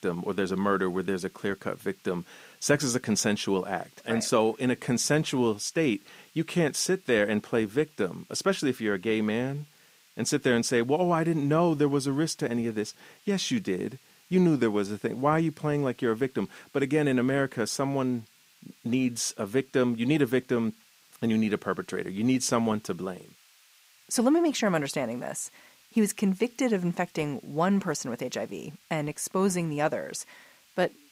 or there's a murder where there's a clear cut victim. Sex is a consensual act. Right. And so, in a consensual state, you can't sit there and play victim, especially if you're a gay man, and sit there and say, Well, oh, I didn't know there was a risk to any of this. Yes, you did. You knew there was a thing. Why are you playing like you're a victim? But again, in America, someone needs a victim. You need a victim and you need a perpetrator, you need someone to blame. So let me make sure I'm understanding this. He was convicted of infecting one person with HIV and exposing the others. But